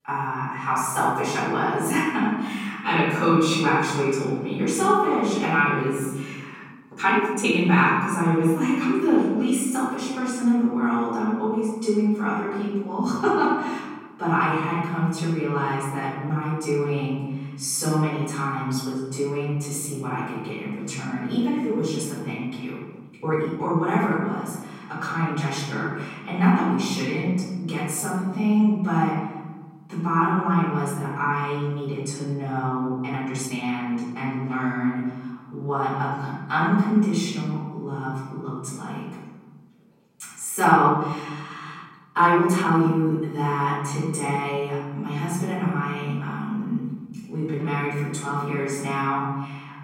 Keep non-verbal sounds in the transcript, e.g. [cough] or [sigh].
how selfish I was. [laughs] I had a coach who actually told me you're selfish and I was kind of taken back because I was like I'm the least selfish person in the world. I'm always doing for other people. [laughs] but I had come to realize that my doing so many times was doing to see what I could get in return, even if it was just a thank you or or whatever it was, a kind gesture. And not that we shouldn't get something, but the bottom line was that I needed to know and understand and learn what a co- unconditional love looked like. So I will tell you that today, my husband and I, um, we've been married for 12 years now.